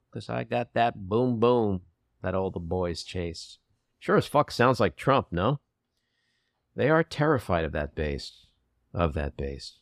I got that boom, boom. That all the boys chase. Sure as fuck sounds like Trump, no? They are terrified of that base of that base.